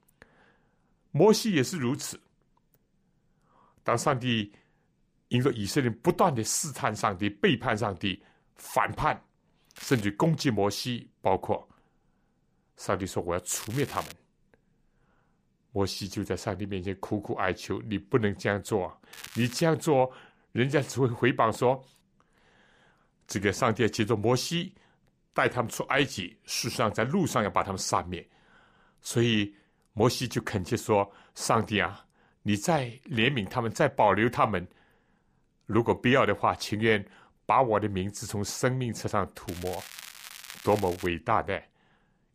？”摩西也是如此。当上帝因着以色列人不断的试探上帝、背叛上帝、反叛，甚至攻击摩西，包括。上帝说：“我要除灭他们。”摩西就在上帝面前苦苦哀求：“你不能这样做，你这样做，人家只会回谤说，这个上帝要接着摩西带他们出埃及，事实上在路上要把他们杀灭。”所以摩西就恳切说：“上帝啊，你再怜悯他们，再保留他们，如果必要的话，情愿把我的名字从生命册上涂抹。”多么伟大的！